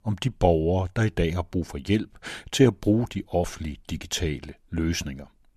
om de borgere, der i dag har brug for hjælp til at bruge de offentlige digitale løsninger.